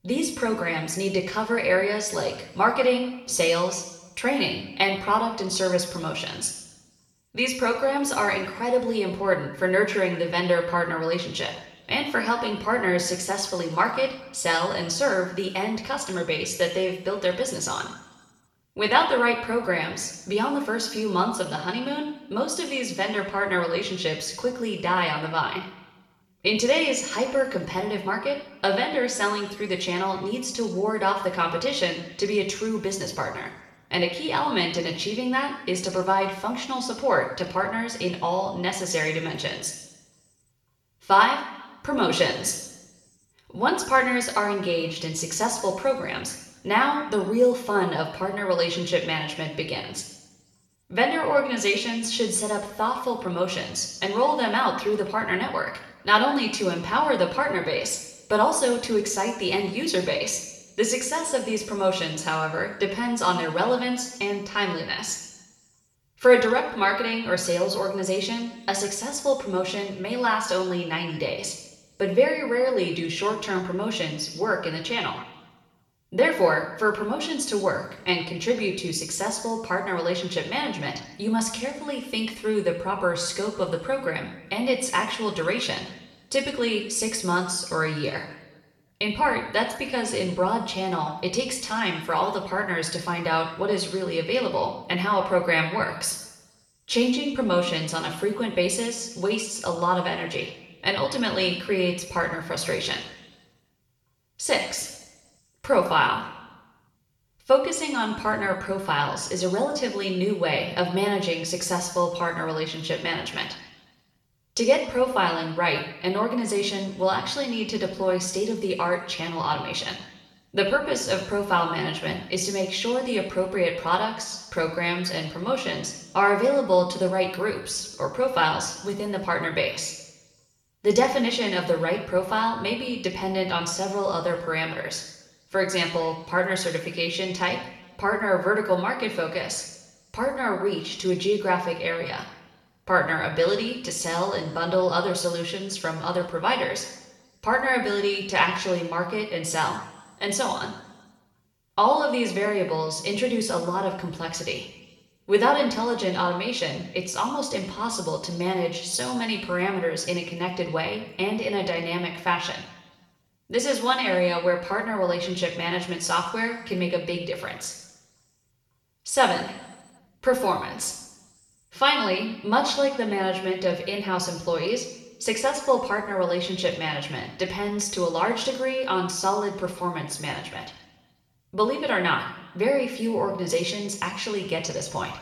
These programs need to cover areas like marketing, sales, training, and product and service promotions. These programs are incredibly important for nurturing the vendor partner relationship. And for helping partners successfully market, sell, and serve the end customer base that they've built their business on. Without the right programs, beyond the first few months of the honeymoon, most of these vendor partner relationships quickly die on the vine. In today's hyper competitive market, a vendor selling through the channel needs to ward off the competition to be a true business partner. And a key element in achieving that is to provide functional support to partners in all necessary dimensions. 5. Promotions. Once partners are engaged in successful programs, now the real fun of partner relationship management begins. Vendor organizations should set up thoughtful promotions and roll them out through the partner network, not only to empower the partner base, but also to excite the end user base. The success of these promotions, however, depends on their relevance and timeliness. For a direct marketing or sales organization, a successful promotion may last only 90 days. But very rarely do short term promotions work in the channel. Therefore, for promotions to work and contribute to successful partner relationship management, you must carefully think through the proper scope of the program and its actual duration, typically six months or a year. In part, that's because in broad channel, it takes time for all the partners to find out what is really available and how a program works. Changing promotions on a frequent basis wastes a lot of energy. And ultimately creates partner frustration. 6. Profile. Focusing on partner profiles is a relatively new way of managing successful partner relationship management. To get profiling right, an organization will actually need to deploy state of the art channel automation. The purpose of profile management is to make sure the appropriate products, programs, and promotions are available to the right groups or profiles within the partner base. The definition of the right profile may be dependent on several other parameters. For example, partner certification type, partner vertical market focus, partner reach to a geographic area, partner ability to sell and bundle other solutions from other providers, partner ability to actually market and sell, and so on. All of these variables introduce a lot of complexity. Without intelligent automation, it's almost impossible to manage so many parameters in a connected way and in a dynamic fashion. This is one area where partner relationship management software can make a big difference. 7. Performance. Finally, much like the management of in house employees, successful partner relationship management depends to a large degree on solid performance management. Believe it or not, very few organizations actually get to this point.